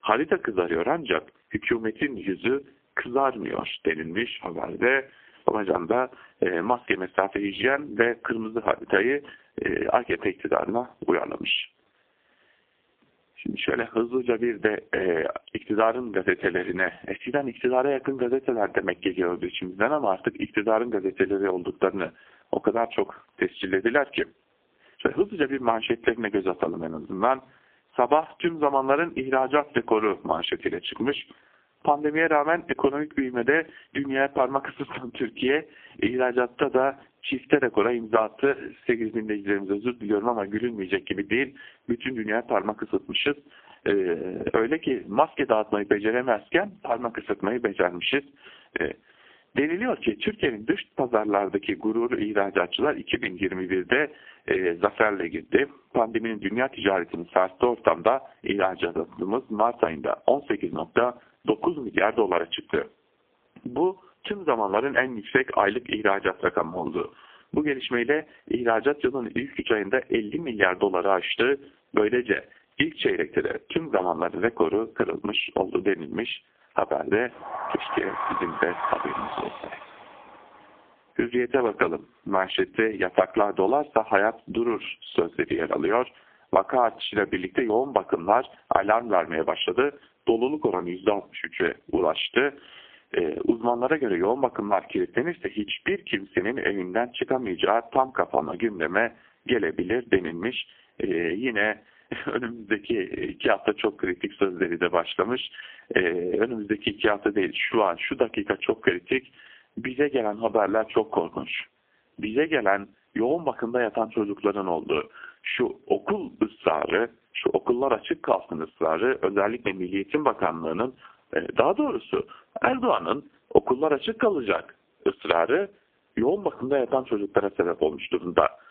Harita kızarıyor ancak hükümetin yüzü kızarmıyor denilmiş haberde. Babacan da maske, mesafe, hijyen ve kırmızı haritayı AKP iktidarına uyarlamış. Şimdi şöyle hızlıca bir de e, iktidarın gazetelerine, eskiden iktidara yakın gazeteler demek geliyordu içimizden ama artık iktidarın gazeteleri olduklarını o kadar çok tescillediler ki. Şöyle hızlıca bir manşetlerine göz atalım en azından. Sabah tüm zamanların ihracat rekoru manşetiyle çıkmış. Pandemiye rağmen ekonomik büyümede dünyaya parmak ısırtan Türkiye ihracatta da çifte rekora imza attı. Sevgili dinleyicilerimiz özür diliyorum ama gülünmeyecek gibi değil. Bütün dünyaya parmak ısıtmışız. Ee, öyle ki maske dağıtmayı beceremezken parmak ısıtmayı becermişiz. Ee, deniliyor ki Türkiye'nin dış pazarlardaki gururu ihracatçılar 2021'de e, zaferle girdi. Pandeminin dünya ticaretini sarstığı ortamda ihracat Mart ayında 18.9 milyar dolara çıktı. Bu tüm zamanların en yüksek aylık ihracat rakamı oldu. Bu gelişmeyle ihracat yılının ilk 3 ayında 50 milyar doları aştı... Böylece ilk çeyrekte de tüm zamanların rekoru kırılmış oldu denilmiş haberde. Keşke bizim de haberimiz olsaydı. Hürriyete bakalım. Manşette yataklar dolarsa hayat durur sözleri yer alıyor. Vaka artışıyla birlikte yoğun bakımlar alarm vermeye başladı. Doluluk oranı %63'e ulaştı. E, uzmanlara göre yoğun bakımlar kilitlenirse hiçbir kimsenin evinden çıkamayacağı tam kapanma gündeme gelebilir denilmiş. Ee, yine önümüzdeki iki hafta çok kritik sözleri de başlamış. Ee, önümüzdeki iki hafta değil, şu an, şu dakika çok kritik. Bize gelen haberler çok korkunç. Bize gelen yoğun bakımda yatan çocukların olduğu, şu okul ısrarı, şu okullar açık kalsın ısrarı, özellikle Milliyetin Bakanlığının, daha doğrusu Erdoğan'ın okullar açık kalacak ısrarı yoğun bakımda yatan çocuklara sebep olmuş durumda.